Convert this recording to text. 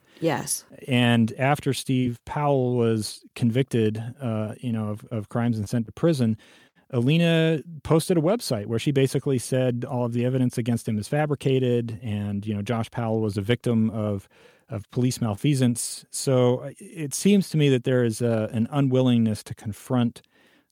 yes and after steve powell was convicted uh, you know of, of crimes and sent to prison alina posted a website where she basically said all of the evidence against him is fabricated and you know josh powell was a victim of of police malfeasance so it seems to me that there is a, an unwillingness to confront